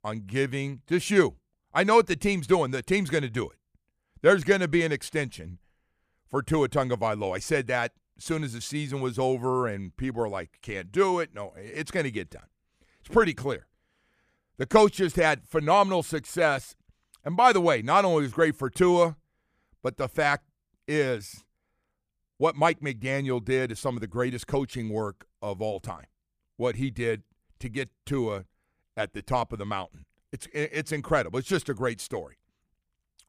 on giving to shoe? I know what the team's doing. The team's going to do it. There's going to be an extension. For Tua Tungavailo. I said that as soon as the season was over, and people were like, can't do it. No, it's going to get done. It's pretty clear. The coach just had phenomenal success. And by the way, not only was it great for Tua, but the fact is, what Mike McDaniel did is some of the greatest coaching work of all time. What he did to get Tua at the top of the mountain. It's, it's incredible. It's just a great story.